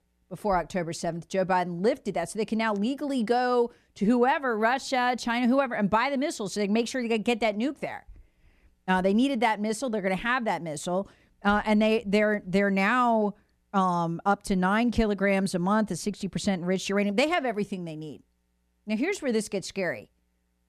before October 7th. Joe Biden lifted that. So they can now legally go to whoever, Russia, China, whoever, and buy the missile. So they can make sure they can get that nuke there. Uh, they needed that missile. They're going to have that missile. Uh, and they they're they're now um, up to nine kilograms a month a sixty percent enriched uranium. They have everything they need. Now here's where this gets scary.